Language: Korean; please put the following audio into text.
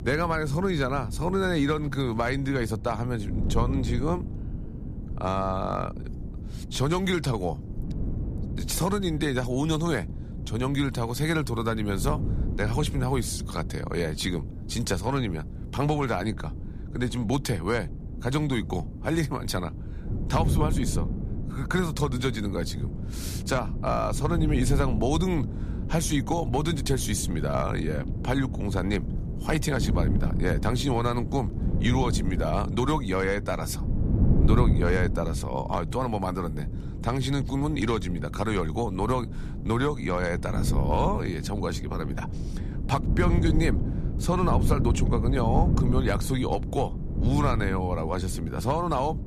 내가 만약에 서른이잖아. 서른 에 이런 그 마인드가 있었다 하면 지금, 저는 지금, 아, 전용기를 타고, 서른인데, 약 5년 후에 전용기를 타고 세계를 돌아다니면서 내가 하고 싶은 일 하고 있을 것 같아요. 예, 지금. 진짜, 서른이면. 방법을 다 아니까. 근데 지금 못해. 왜? 가정도 있고, 할 일이 많잖아. 다 없으면 할수 있어. 그, 래서더 늦어지는 거야, 지금. 자, 아, 서른이면 이 세상 모든할수 뭐든 있고, 뭐든지 될수 있습니다. 예. 8604님, 화이팅 하시기 바랍니다. 예. 당신이 원하는 꿈, 이루어집니다. 노력 여야에 따라서. 노력 여야에 따라서. 아, 또 하나 뭐 만들었네. 당신의 꿈은 이루어집니다. 가로 열고, 노력, 노력 여야에 따라서. 예, 참고하시기 바랍니다. 박병균님, 서른아살 노총각은요, 금요일 약속이 없고, 우울하네요, 라고 하셨습니다.